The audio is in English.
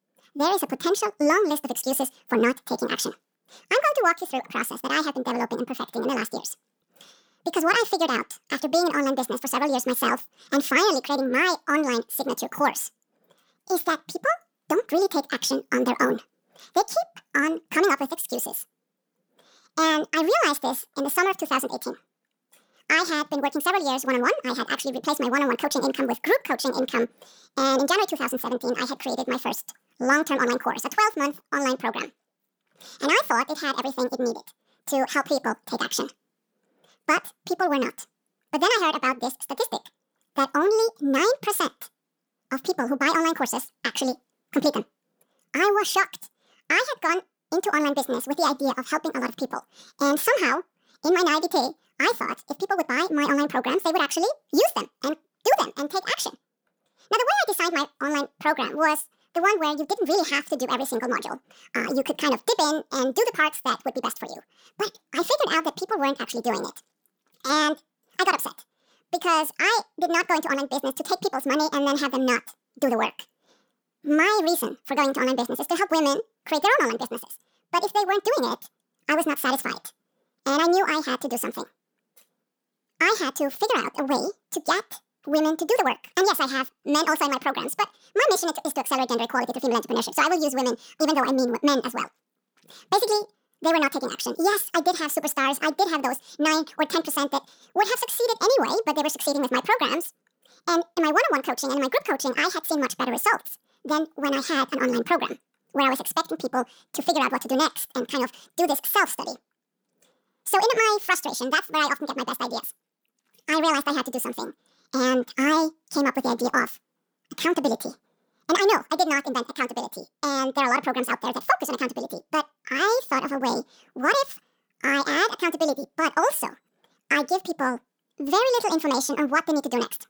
There is a potential long list of excuses for not taking action. I'm going to walk you through a process that I have been developing and perfecting in the last years. Because what I figured out after being an online business for several years myself and finally creating my online signature course is that people don't really take action on their own. They keep on coming up with excuses. And I realized this in the summer of 2018. I had been working several years one on one. I had actually replaced my one on one coaching income with group coaching income. And in January 2017, I had created my first long term online course, a 12 month online program. And I thought it had everything it needed. To help people take action. But people were not. But then I heard about this statistic that only 9% of people who buy online courses actually complete them. I was shocked. I had gone into online business with the idea of helping a lot of people. And somehow, in my naivete, I thought if people would buy my online programs, they would actually use them and do them and take action. Now, the way I designed my online program was the one where you didn't really have to do every single module. Uh, you could kind of dip in and do the parts that would be best for you. But I figured out that people weren't actually doing it. And I got upset because I. Did not go into online business to take people's money and then have them not do the work. My reason for going into online business is to help women create their own online businesses. But if they weren't doing it, I was not satisfied. And I knew I had to do something. I had to figure out a way to get women to do the work. And yes, I have men also in my programs, but my mission is to accelerate gender equality through female entrepreneurship. So I will use women, even though I mean men as well. Basically, they were not taking action. Yes, I did have superstars. I did have those nine or 10% that would have succeeded anyway, but they were succeeding with my programs. And in my one on one coaching and in my group coaching, I had seen much better results than when I had an online program. Where I was expecting people to figure out what to do next and kind of do this self study. So, in my frustration, that's where I often get my best ideas. I realized I had to do something. And I came up with the idea of accountability. And I know I did not invent accountability. And there are a lot of programs out there that focus on accountability, but I thought of a way. What if I add accountability, but also I give people very little information on what they need to do next?